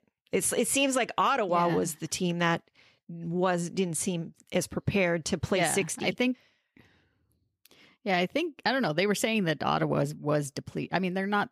it's it seems like ottawa yeah. was the team that was didn't seem as prepared to play yeah, 60 i think yeah i think i don't know they were saying that ottawa was was depleted i mean they're not